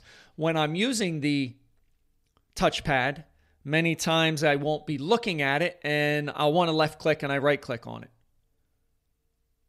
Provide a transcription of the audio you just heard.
when i'm using the touchpad many times i won't be looking at it and i want to left click and i right click on it